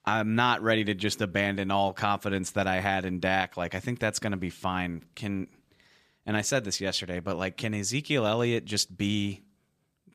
I'm not ready to just abandon all confidence that I had in Dak. Like I think that's going to be fine. Can and I said this yesterday, but like can Ezekiel Elliott just be